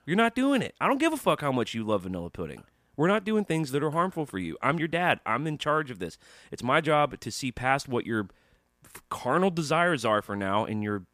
you're not doing it. I don't give a fuck how much you love vanilla pudding. We're not doing things that are harmful for you. I'm your dad. I'm in charge of this. It's my job to see past what your carnal desires are for now in your